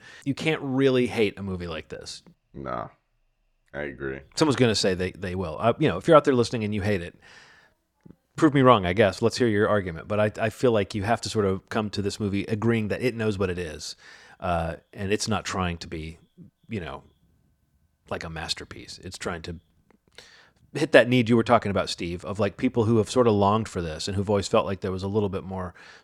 You can't really hate a movie like this. No, I agree. Someone's going to say they, they will. Uh, you know, if you're out there listening and you hate it, prove me wrong, I guess. Let's hear your argument. But I, I feel like you have to sort of come to this movie agreeing that it knows what it is. Uh, and it's not trying to be, you know, like a masterpiece. It's trying to hit that need you were talking about steve of like people who have sort of longed for this and who've always felt like there was a little bit more